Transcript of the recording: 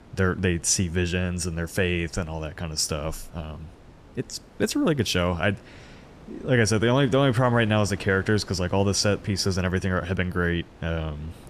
they they see visions and their faith and all that kind of stuff. Um it's it's a really good show. I like I said, the only the only problem right now is the characters because like all the set pieces and everything are, have been great. Um,